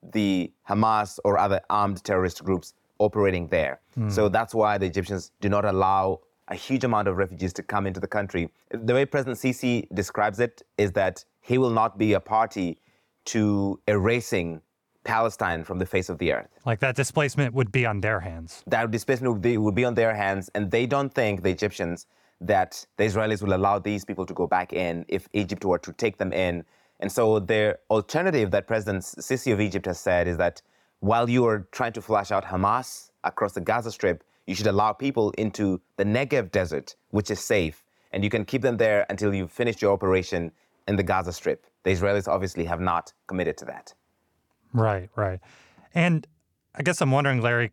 the Hamas or other armed terrorist groups operating there. Mm. So that's why the Egyptians do not allow a huge amount of refugees to come into the country. The way President Sisi describes it is that he will not be a party to erasing. Palestine from the face of the earth. Like that displacement would be on their hands. That displacement would be, would be on their hands. And they don't think, the Egyptians, that the Israelis will allow these people to go back in if Egypt were to take them in. And so their alternative that President Sisi of Egypt has said is that while you are trying to flush out Hamas across the Gaza Strip, you should allow people into the Negev Desert, which is safe, and you can keep them there until you've finished your operation in the Gaza Strip. The Israelis obviously have not committed to that. Right, right. And I guess I'm wondering, Larry,